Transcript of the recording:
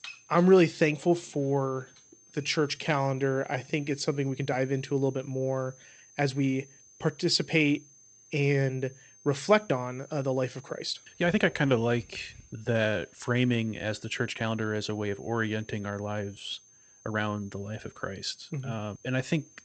I'm really thankful for the church calendar. I think it's something we can dive into a little bit more as we participate and reflect on uh, the life of Christ. Yeah, I think I kind of like that framing as the church calendar as a way of orienting our lives around the life of Christ. Mm-hmm. Uh, and I think